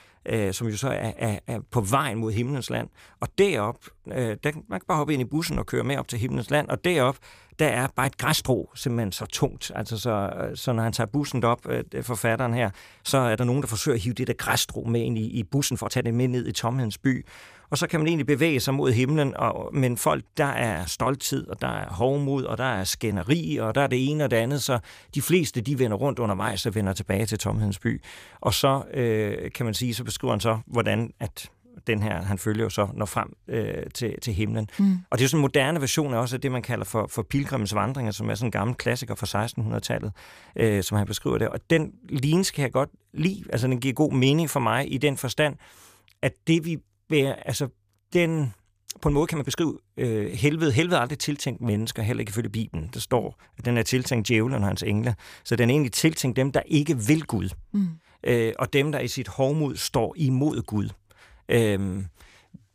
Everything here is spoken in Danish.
som jo så er, er, er på vejen mod himlens land, og deroppe, der, man kan bare hoppe ind i bussen og køre med op til himlens land, og derop der er bare et græsstrå simpelthen så tungt, altså så, så når han tager bussen op, forfatteren her, så er der nogen, der forsøger at hive det der græsstrå med ind i, i bussen for at tage det med ned i Tomhedens by, og så kan man egentlig bevæge sig mod himlen, og, men folk, der er stolthed, og der er hårdmod, og der er skænderi, og der er det ene og det andet, så de fleste, de vender rundt undervejs og vender tilbage til Tomhedens by. Og så øh, kan man sige, så beskriver han så, hvordan at den her, han følger så, når frem øh, til, til himlen. Mm. Og det er jo sådan en moderne version af også det, man kalder for, for pilgrimsvandringer, som er sådan en gammel klassiker fra 1600-tallet, øh, som han beskriver det. Og den lignes kan jeg godt lide, altså den giver god mening for mig i den forstand, at det vi ved, altså, den, på en måde kan man beskrive øh, helvede. Helvede er aldrig tiltænkt mennesker, heller ikke følge Bibelen, der står, at den er tiltænkt djævlen og hans engle, Så den er egentlig tiltænkt dem, der ikke vil Gud, mm. øh, og dem, der i sit hårdmod står imod Gud. Øh,